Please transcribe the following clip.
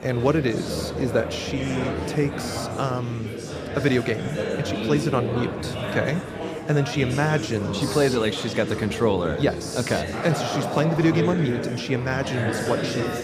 And what it is, is that she takes um, a video game and she plays it on mute. Okay. And then she imagines. She plays it like she's got the controller. Yes. Okay. And so she's playing the video game on mute and she imagines what she